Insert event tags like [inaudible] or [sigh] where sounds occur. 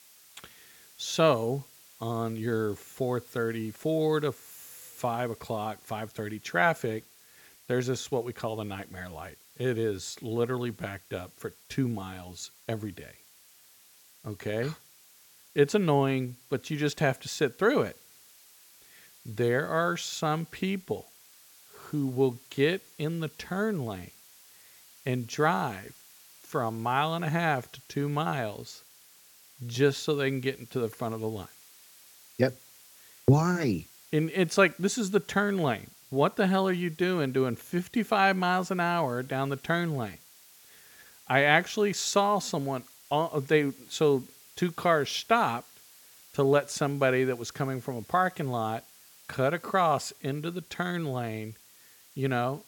So on your 4:30 four to five o'clock five thirty traffic, there's this what we call the nightmare light. It is literally backed up for two miles every day. Okay. [gasps] it's annoying but you just have to sit through it there are some people who will get in the turn lane and drive for a mile and a half to two miles just so they can get into the front of the line yep why and it's like this is the turn lane what the hell are you doing doing 55 miles an hour down the turn lane i actually saw someone they so two cars stopped to let somebody that was coming from a parking lot cut across into the turn lane you know